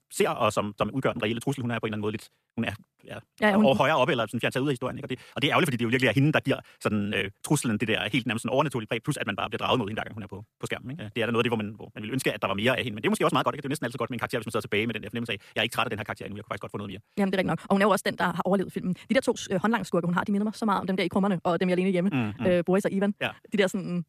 ser, og som, som udgør den reelle trussel. Hun er på en eller anden måde lidt. Hun er, ja, ja, ja, hun er. Hun... højere oppe, op, eller fjernet taget ud af historien. Ikke? Og, det, og det er ærgerligt, fordi det jo virkelig er hende, der giver sådan. Øh, Truslen, det der helt nærmest overnaturligt præg, plus at man bare bliver draget mod hende hver gang, hun er på, på skærmen. Ikke? Det er der noget af det, hvor man hvor man ville ønske, at der var mere af hende. Men det er jo måske også meget godt, ikke? Det er jo næsten altid godt med en karakter, hvis man sidder tilbage med den der fornemmelse af, at jeg er ikke træt af den her karakter endnu, jeg kunne faktisk godt få noget mere. Ja, det er rigtigt nok. Og hun er jo også den, der har overlevet filmen. De der to håndlange skurke, hun har, de minder mig så meget om dem der i krummerne, og dem i alene hjemme. Mm, mm. Boris og Ivan. Ja. De der sådan